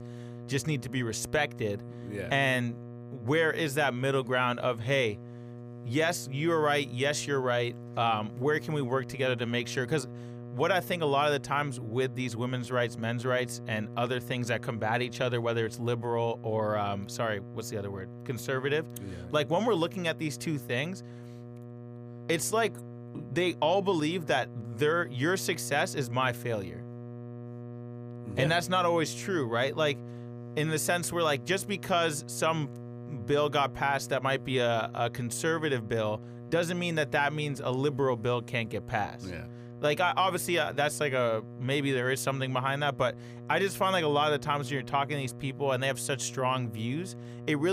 just need to be respected. Yeah. And where is that middle ground of, hey, yes, you're right. Yes, you're right. Um, where can we work together to make sure? Because what I think a lot of the times with these women's rights, men's rights, and other things that combat each other, whether it's liberal or, um, sorry, what's the other word? Conservative. Yeah, like guess. when we're looking at these two things, it's like, they all believe that their your success is my failure yeah. and that's not always true right like in the sense where like just because some bill got passed that might be a, a conservative bill doesn't mean that that means a liberal bill can't get passed Yeah, like I, obviously uh, that's like a maybe there is something behind that but i just find like a lot of the times when you're talking to these people and they have such strong views it